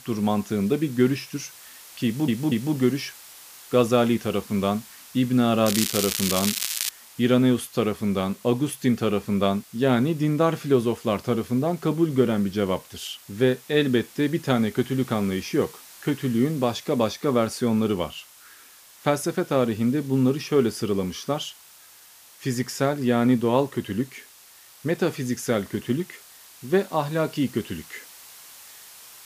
mantığında bir görüştür ki bu görüş Gazali tarafından, İbn Arabi tarafından, İraneus tarafından, Agustin tarafından yani dindar filozoflar tarafından kabul gören bir cevaptır. Ve elbette bir tane kötülük anlayışı yok. Kötülüğün başka başka versiyonları var. Felsefe tarihinde bunları şöyle sıralamışlar. Fiziksel yani doğal kötülük, metafiziksel kötülük ve ahlaki kötülük.